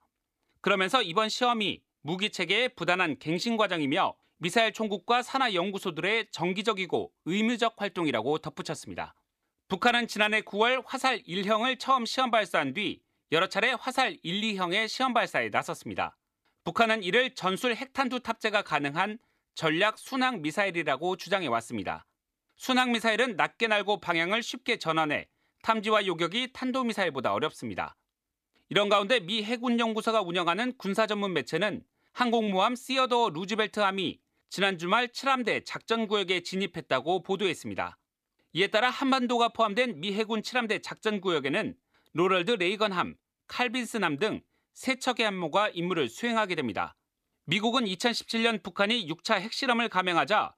그러면서 이번 시험이 무기체계의 부단한 갱신 과정이며 미사일 총국과 산하 연구소들의 정기적이고 의무적 활동이라고 덧붙였습니다. 북한은 지난해 9월 화살 1형을 처음 시험발사한 뒤 여러 차례 화살 1, 2형의 시험발사에 나섰습니다. 북한은 이를 전술 핵탄두 탑재가 가능한 전략 순항미사일이라고 주장해 왔습니다. 순항미사일은 낮게 날고 방향을 쉽게 전환해 탐지와 요격이 탄도미사일보다 어렵습니다. 이런 가운데 미 해군연구소가 운영하는 군사전문매체는 항공모함 시어도 루즈벨트함이 지난 주말 칠함대 작전구역에 진입했다고 보도했습니다. 이에 따라 한반도가 포함된 미 해군 칠함대 작전구역에는 로럴드 레이건함, 칼빈스함등 세척의 함모가 임무를 수행하게 됩니다. 미국은 2017년 북한이 6차 핵실험을 감행하자